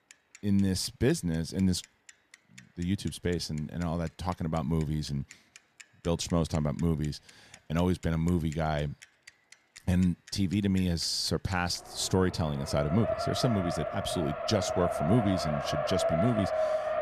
in this business, in this the YouTube space, and and all that talking about movies and Bill Schmoes talking about movies, and always been a movie guy. And TV to me has surpassed storytelling inside of movies. There are some movies that absolutely just work for movies and should just be movies